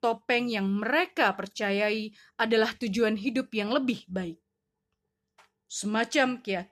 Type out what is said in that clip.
topeng yang mereka percayai adalah tujuan hidup yang lebih baik. Semacam